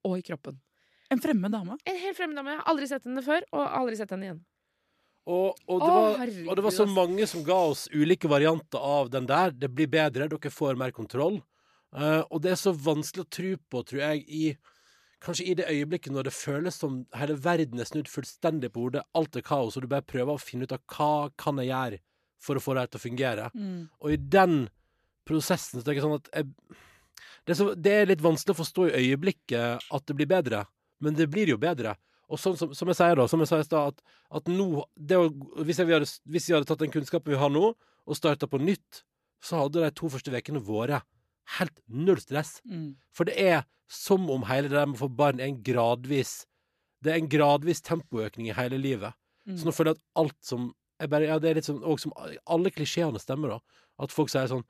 og i kroppen. En fremmed dame. En helt fremmed dame. jeg har Aldri sett henne før, og aldri sett henne igjen. Og, og, det oh, var, og det var så mange som ga oss ulike varianter av den der. 'Det blir bedre', 'Dere får mer kontroll'. Uh, og det er så vanskelig å tro på, tror jeg, i, kanskje i det øyeblikket når det føles som hele verden er snudd fullstendig på hodet. Alt er kaos, og du bare prøver å finne ut av 'Hva kan jeg gjøre for å få dette til å fungere?' Mm. Og i den, så det er, ikke sånn at jeg, det, er så, det er litt vanskelig å forstå i øyeblikket at det blir bedre, men det blir jo bedre. og sånn som som jeg sier da, som jeg sier da sa i at nå det å, Hvis vi hadde tatt den kunnskapen vi har nå, og starta på nytt, så hadde de to første ukene våre helt null stress. Mm. For det er som om hele det der med å få barn er en gradvis det er en gradvis tempoøkning i hele livet. Mm. så nå føler jeg at alt som jeg bare, ja, det er litt sånn, som Alle klisjeene stemmer, da. At folk sier sånn